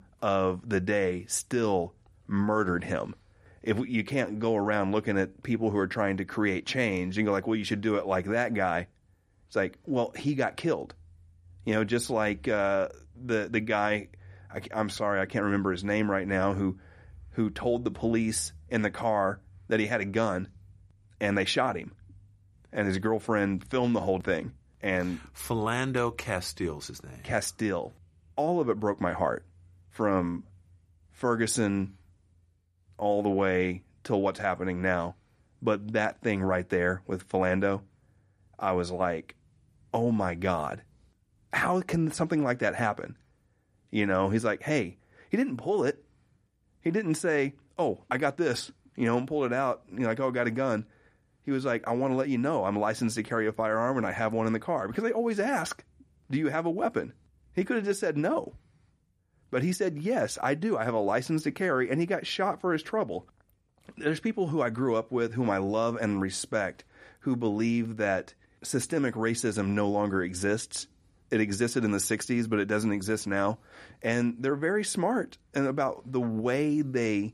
of the day still murdered him. If you can't go around looking at people who are trying to create change and go like, well, you should do it like that guy, it's like, well, he got killed, you know. Just like uh, the the guy, I, I'm sorry, I can't remember his name right now. Who who told the police in the car that he had a gun, and they shot him, and his girlfriend filmed the whole thing. And Falando is his name. Castile. All of it broke my heart. From Ferguson all the way till what's happening now. But that thing right there with Philando, I was like, oh my God, how can something like that happen? You know, he's like, hey, he didn't pull it. He didn't say, oh, I got this, you know, and pulled it out. You know, like, Oh, I got a gun. He was like, I want to let you know I'm licensed to carry a firearm and I have one in the car because they always ask, do you have a weapon? He could have just said no but he said yes i do i have a license to carry and he got shot for his trouble there's people who i grew up with whom i love and respect who believe that systemic racism no longer exists it existed in the 60s but it doesn't exist now and they're very smart about the way they